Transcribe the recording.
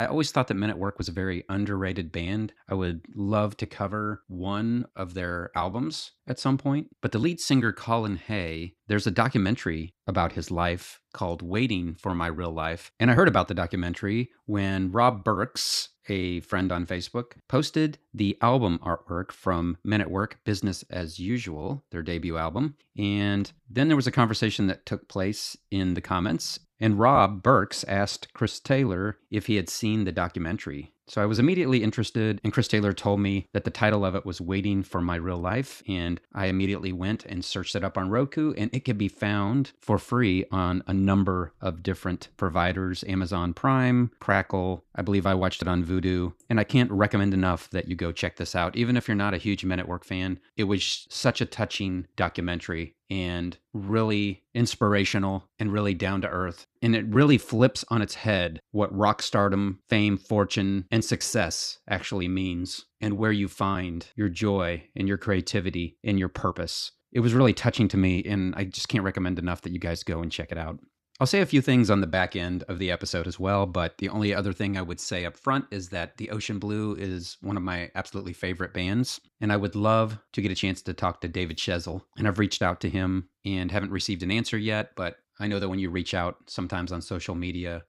I always thought that Men at Work was a very underrated band. I would love to cover one of their albums at some point. But the lead singer, Colin Hay, there's a documentary about his life called Waiting for My Real Life. And I heard about the documentary when Rob Burks, a friend on Facebook, posted the album artwork from Men at Work Business as Usual, their debut album. And then there was a conversation that took place in the comments. And Rob Burks asked Chris Taylor if he had seen the documentary. So I was immediately interested, and Chris Taylor told me that the title of it was "Waiting for My Real Life," and I immediately went and searched it up on Roku, and it could be found for free on a number of different providers: Amazon Prime, Crackle. I believe I watched it on Vudu, and I can't recommend enough that you go check this out, even if you're not a huge Men at Work fan. It was such a touching documentary. And really inspirational and really down to earth. And it really flips on its head what rock stardom, fame, fortune, and success actually means, and where you find your joy and your creativity and your purpose. It was really touching to me, and I just can't recommend enough that you guys go and check it out. I'll say a few things on the back end of the episode as well, but the only other thing I would say up front is that the Ocean Blue is one of my absolutely favorite bands, and I would love to get a chance to talk to David Chesel. And I've reached out to him and haven't received an answer yet, but I know that when you reach out sometimes on social media,